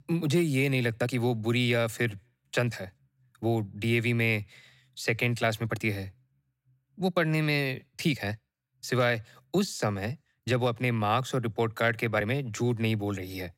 मुझे ये नहीं लगता कि वो बुरी या फिर चंद है वो डीएवी में सेकंड क्लास में पढ़ती है वो पढ़ने में ठीक है सिवाय उस समय जब वो अपने मार्क्स और रिपोर्ट कार्ड के बारे में झूठ नहीं बोल रही है